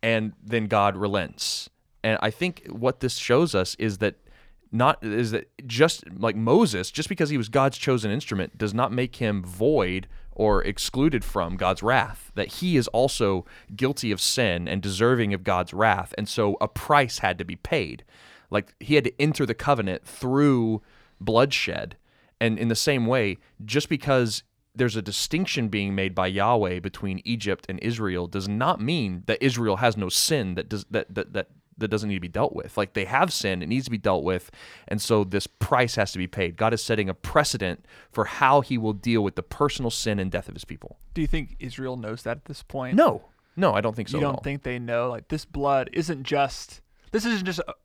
and then God relents. And I think what this shows us is that not is that just like Moses, just because he was God's chosen instrument, does not make him void or excluded from God's wrath. That he is also guilty of sin and deserving of God's wrath, and so a price had to be paid. Like he had to enter the covenant through bloodshed. And in the same way, just because there's a distinction being made by Yahweh between Egypt and Israel does not mean that Israel has no sin, that does that that that that doesn't need to be dealt with. Like they have sin, it needs to be dealt with. And so this price has to be paid. God is setting a precedent for how He will deal with the personal sin and death of His people. Do you think Israel knows that at this point? No. No, I don't think so. You don't at all. think they know? Like this blood isn't just this isn't just a,